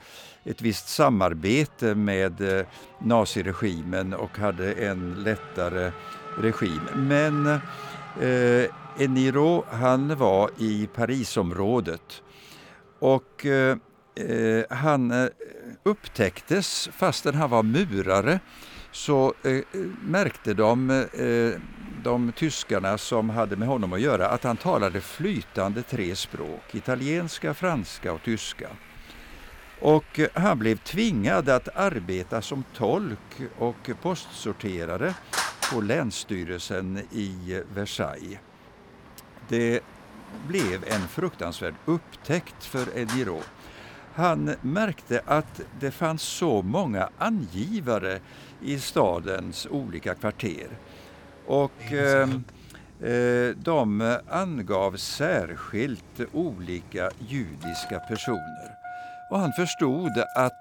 ett visst samarbete med naziregimen och hade en lättare regim. Men eh, Eniro han var i Parisområdet och eh, han upptäcktes, fastän han var murare, så märkte de, de, tyskarna som hade med honom att göra, att han talade flytande tre språk. Italienska, franska och tyska. Och han blev tvingad att arbeta som tolk och postsorterare på Länsstyrelsen i Versailles. Det blev en fruktansvärd upptäckt för Eniro. Han märkte att det fanns så många angivare i stadens olika kvarter. och De angav särskilt olika judiska personer. Och han förstod